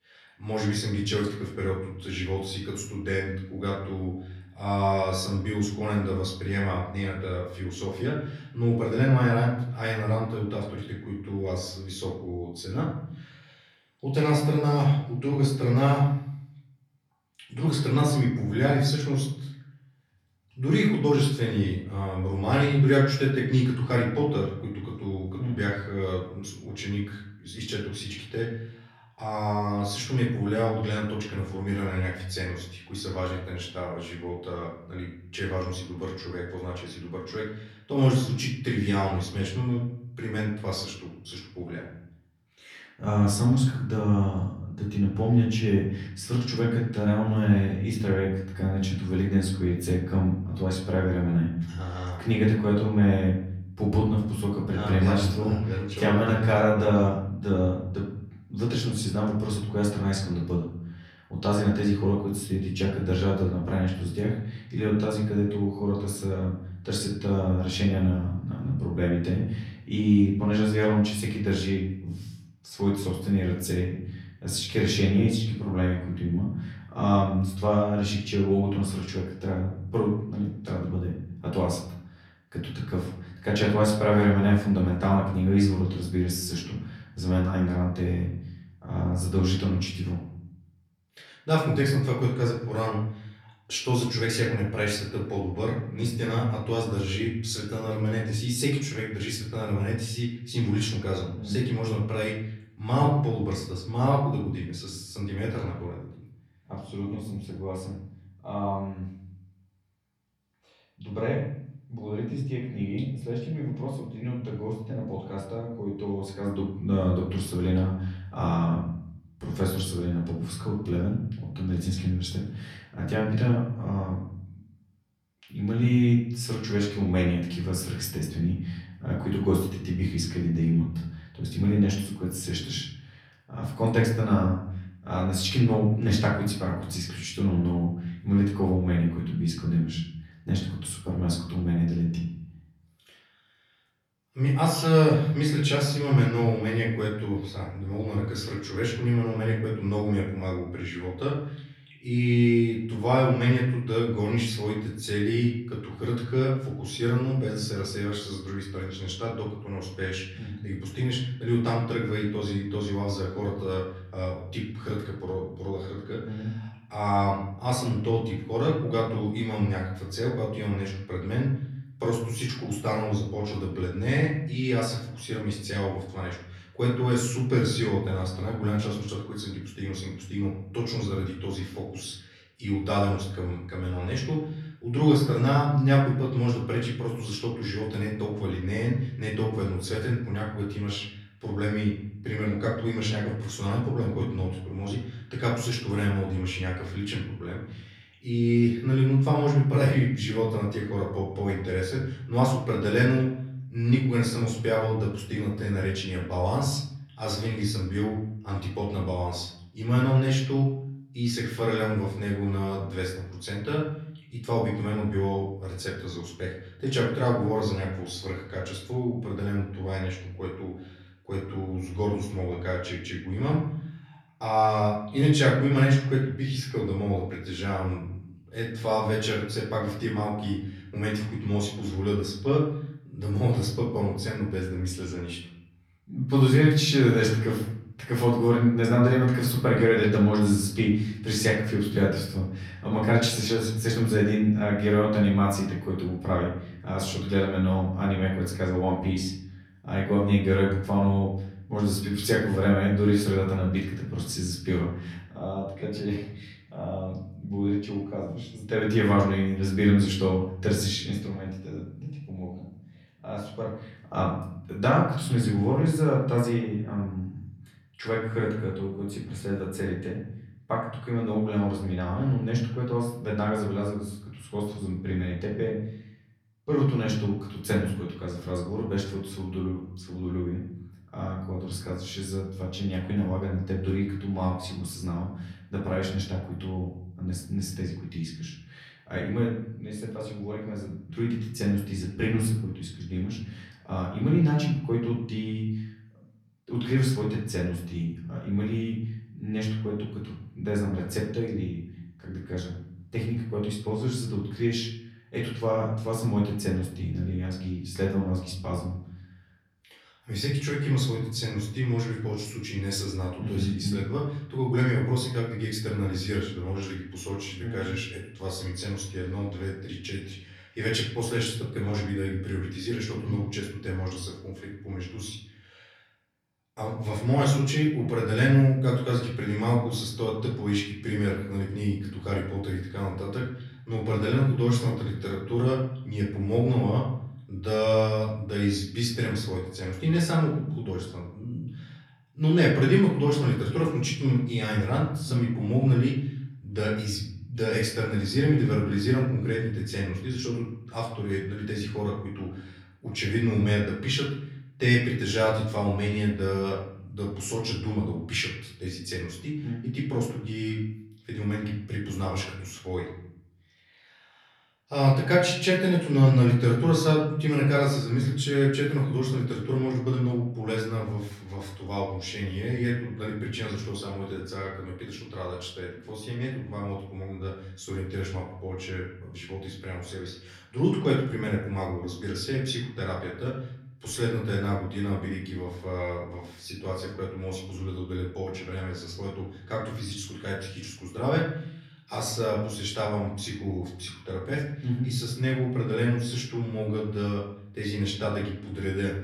Може би съм ги чел в такъв период от живота си като студент, когато а, съм бил склонен да възприема нейната философия, но определено ай Рант, Рант е от авторите, които аз високо цена, от една страна, от друга страна. От друга страна, са ми повлияли всъщност дори художествени а, романи, дори ако ще те книги, като Хари Потър, които като, като mm. бях ученик, изчетох всичките а също ми е повлияло от гледна точка на формиране на някакви ценности, кои са важните неща в живота, нали, че е важно си добър човек, какво значи да си добър човек. То може да звучи тривиално и смешно, но при мен това също, също повлия. А, само исках да, да ти напомня, че свърхчовекът реално е Egg, така нечето великденско яйце към, а това си прави справяне, книгата, която ме побутна в посока предприемачество, тя ме накара да. Вътрешно си задам въпрос, от коя страна искам да бъда. От тази на тези хора, които седят и чакат държавата да направи нещо за тях, или от тази, където хората са търсят решения на, на, на проблемите. И понеже аз вярвам, че всеки държи в своите собствени ръце, всички решения и всички проблеми, които има. А, затова реших, че логото на свръхчовека трябва да. Пръв, нали, трябва да бъде атласата като такъв. Така че това правя времена е фундаментална книга. Изворът, разбира се, също, за мен най е задължително четиво. Да, в контекст на това, което казах порано, що за човек си, ако не правиш света по-добър, mm. наистина, а то аз държи света на раменете си. И всеки човек държи света на раменете си, символично казано. Mm. Всеки може да прави малко по-добър света, с малко да го дигне, с сантиметър нагоре да дигне. Абсолютно съм съгласен. Ам... Добре, благодаря ти за тия книги. Следващия ми въпрос е от един от гостите на подкаста, който се казва доктор Савелина, а професор Савелина Поповска от Плевен, от Медицинския университет. Тя ме пита, има ли свръхчовешки умения, такива свръхестествени, които гостите ти биха искали да имат? Тоест, има ли нещо, за което се същаш в контекста на, на всички много неща, които си правят, които са изключително много, има ли такова умение, което би искал да имаш? нещо като суперменското умение да лети? Ми аз а, мисля, че аз имам едно умение, което, са, не мога на ръка сврък човешко, но имам едно умение, което много ми е помагало при живота и това е умението да гониш своите цели като хрътка фокусирано, без да се разсейваш с други странични неща, докато не успееш mm-hmm. да ги постигнеш. Нали, оттам тръгва и този, този лав за хората тип хрътка, порода хрътка. Mm-hmm. А аз съм от този тип хора, когато имам някаква цел, когато имам нещо пред мен, просто всичко останало започва да бледне и аз се фокусирам изцяло в това нещо, което е супер сила от една страна. Голяма mm-hmm. част от нещата, които съм ги постигнал, съм ги постигнал точно заради този фокус и отдаденост към, към едно нещо. От друга страна, някой път може да пречи просто защото живота не е толкова линеен, не е толкова едноцветен. Понякога ти имаш проблеми Примерно, както имаш някакъв професионален проблем, yeah. който много ти тормози, така по същото време може да имаш и някакъв личен проблем. И, нали, но това може би прави живота на тия хора по- по-интересен. Но аз определено никога не съм успявал да постигна тъй наречения баланс. Аз винаги съм бил антипод на баланс. Има едно нещо и се хвърлям в него на 200%. И това обикновено било рецепта за успех. Тъй, че ако трябва да говоря за някакво свръхкачество, определено това е нещо, което което с гордост мога да кажа, че, че го имам. А иначе, ако има нещо, което бих искал да мога да притежавам, е това вечер, все пак в тези малки моменти, в които мога да си позволя да спа, да мога да спа пълноценно, без да мисля за нищо. Подозирах, че ще дадеш такъв, такъв отговор. Не, не знам дали има такъв супергерой, да може да заспи при всякакви обстоятелства. А, макар, че се сещам за един а, герой от анимациите, който го прави. Аз ще гледам едно аниме, което се казва One Piece. А главният герой буквално може да спи по всяко време, дори в средата на битката, просто се заспива. А, така че а, благодаря, че го казваш. За тебе ти е важно и разбирам, защо търсиш инструментите да, да ти помогнат. А, супер. А, да, като сме заговорили за тази човек хрътка той, който си преследва целите, пак тук има много голямо разминаване, но нещо, което аз веднага забелязах като сходство, за при мен и е. Първото нещо като ценност, което каза в разговора, беше твоето свободолю... свободолюбие, а, когато разказваше за това, че някой налага на теб, дори и като малък си го съзнавал, да правиш неща, които не, са, не са тези, които искаш. А, има, не след това си говорихме за другите ти ценности, за приноса, който искаш да имаш. А, има ли начин, по който ти откриваш своите ценности? А, има ли нещо, което като, да я знам, рецепта или, как да кажа, техника, която използваш, за да откриеш ето това, това са моите ценности, нали, аз ги следвам, аз ги спазвам. Ами всеки човек има своите ценности, може би в повече случаи несъзнато, той mm-hmm. си ги следва. Тук големият въпрос е как да ги екстернализираш. Да можеш да ги посочиш да кажеш, ето това са ми ценности едно, две, три, четири. И вече последваща стъпка може би да ги приоритизираш, защото mm-hmm. много често те може да са в конфликт помежду си. А в моя случай, определено, както казах и преди малко, с този тъпоишки пример, нали, книги като Хари Потър и така нататък, но определено художествената литература ми е помогнала да, да избистрям своите ценности. Не само художествената. Но не, предимно художествената литература, включително и Айн Ранд, са ми помогнали да, из, да екстернализирам и да вербализирам конкретните ценности, защото автори, нали, тези хора, които очевидно умеят да пишат, те притежават и това умение да, да, посочат дума, да опишат тези ценности mm. и ти просто ги в един момент ги припознаваш като свой. А, така че четенето на, на литература, сега ти ме накара да се замисля, че четене на художествена литература може да бъде много полезна в, в това отношение. И ето нали, причина защо само моите деца, като ме питаш, защо трябва да чета еди е? ето това мога да ти помогне да се ориентираш малко повече в живота и спрямо себе си. Другото, което при мен е помагало, разбира се, е психотерапията. Последната една година, бидейки в, в ситуация, в която мога си позволя да отделя повече време за своето, както физическо, така и психическо здраве, аз посещавам психо, психотерапевт mm-hmm. и с него определено също мога да тези неща да ги подредя,